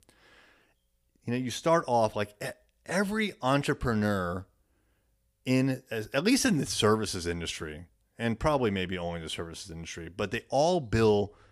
you know, you start off like every entrepreneur in at least in the services industry and probably maybe only the services industry, but they all bill